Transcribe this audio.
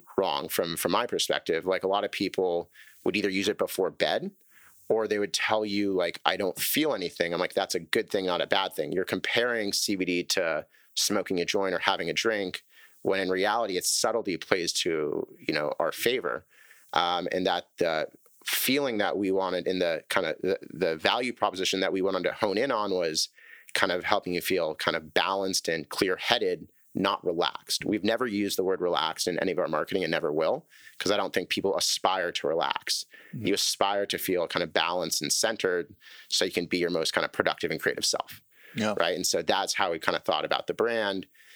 wrong from from my perspective like a lot of people would either use it before bed or they would tell you like i don't feel anything i'm like that's a good thing not a bad thing you're comparing cbd to smoking a joint or having a drink when in reality its subtlety plays to you know our favor um, and that the uh, feeling that we wanted in the kind of the, the value proposition that we wanted to hone in on was kind of helping you feel kind of balanced and clear-headed not relaxed we've never used the word relaxed in any of our marketing and never will because i don't think people aspire to relax you aspire to feel kind of balanced and centered so you can be your most kind of productive and creative self yep. right and so that's how we kind of thought about the brand